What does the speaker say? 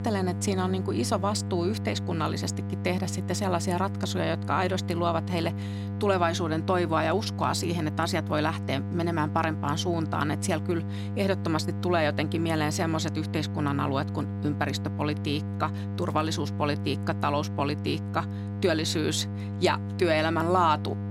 että siinä on niin kuin iso vastuu yhteiskunnallisestikin tehdä sitten sellaisia ratkaisuja, jotka aidosti luovat heille tulevaisuuden toivoa ja uskoa siihen, että asiat voi lähteä menemään parempaan suuntaan. Että siellä kyllä ehdottomasti tulee jotenkin mieleen sellaiset yhteiskunnan alueet, kuin ympäristöpolitiikka, turvallisuuspolitiikka, talouspolitiikka, työllisyys ja työelämän laatu,